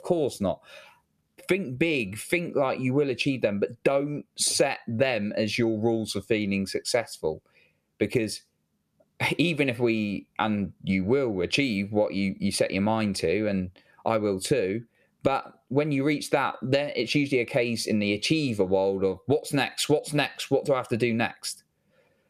course not. Think big, think like you will achieve them, but don't set them as your rules for feeling successful. Because even if we and you will achieve what you you set your mind to and i will too but when you reach that then it's usually a case in the achiever world of what's next what's next what do i have to do next